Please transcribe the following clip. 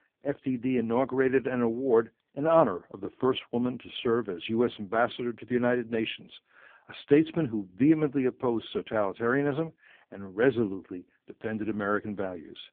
FDD inaugurated an award in honor of the first woman to serve as U.S. Ambassador to the United Nations, a statesman who vehemently opposed totalitarianism and resolutely defended American values